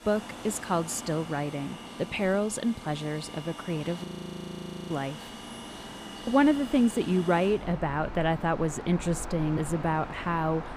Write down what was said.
book is called Still Writing The Perils and Pleasures of a Creative Life. One of the things that you write about that I thought was interesting is about how